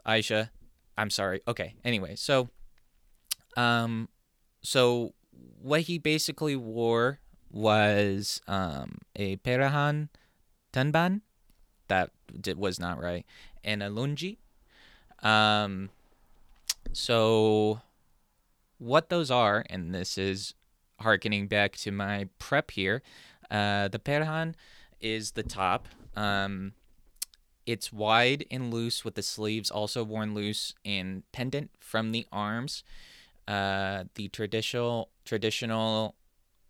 aisha i'm sorry okay anyway so um so what he basically wore was um, a perahan tanban, that did, was not right, and a lungi. Um, so what those are, and this is harkening back to my prep here, uh, the perahan is the top. Um, it's wide and loose with the sleeves also worn loose and pendant from the arms. Uh, the traditional, traditional